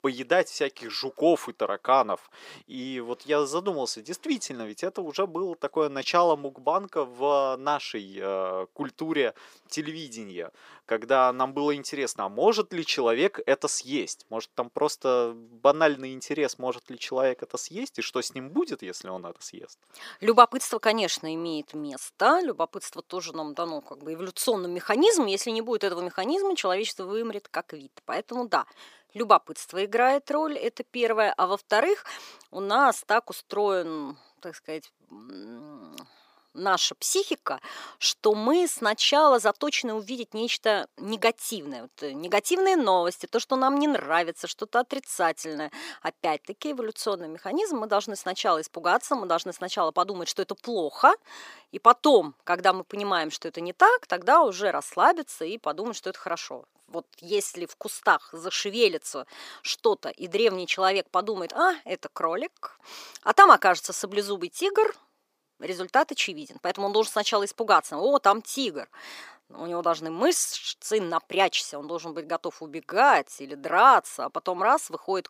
поедать всяких жуков и тараканов. И вот я задумался, действительно, ведь это уже было такое начало Мукбанка в нашей культуре телевидения, когда нам было интересно, а может ли человек это съесть? Может там просто банальный интерес, может ли человек это съесть, и что с ним будет, если он это съест? Любопытство, конечно, имеет место. Любопытство тоже нам дано как бы эволюционным механизмом. Если не будет этого механизма, человечество вымрет как вид. Поэтому да, любопытство играет роль, это первое. А во-вторых, у нас так устроен, так сказать, наша психика, что мы сначала заточены увидеть нечто негативное, вот негативные новости, то, что нам не нравится, что-то отрицательное. Опять-таки эволюционный механизм. Мы должны сначала испугаться, мы должны сначала подумать, что это плохо, и потом, когда мы понимаем, что это не так, тогда уже расслабиться и подумать, что это хорошо. Вот если в кустах зашевелится что-то и древний человек подумает: а, это кролик, а там окажется саблезубый тигр. Результат очевиден, поэтому он должен сначала испугаться. О, там тигр. У него должны мышцы напрячься, он должен быть готов убегать или драться, а потом раз выходит